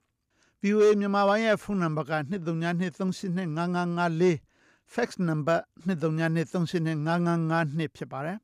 ်။ POA မြန်မာပိုင်းရဲ့ဖုန်းနံပါတ်က2323669994ဖက်စ်နံပါတ်2323669992ဖြစ်ပါတယ်။အ